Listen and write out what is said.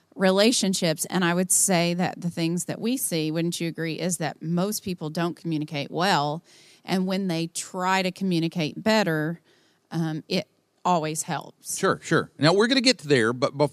relationships and i would say that the things that we see wouldn't you agree is that most people don't communicate well and when they try to communicate better um, it always helps. Sure, sure. Now, we're going to get to there, but